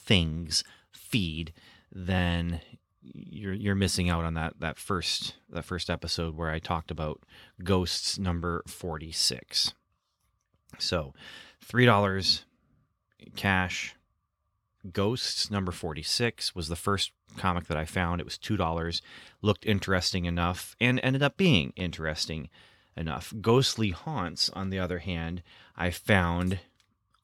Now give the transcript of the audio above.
Things feed, then. You're, you're missing out on that, that first that first episode where I talked about ghosts number 46. So three dollars cash, Ghosts number 46 was the first comic that I found. It was two dollars, looked interesting enough and ended up being interesting enough. Ghostly haunts, on the other hand, I found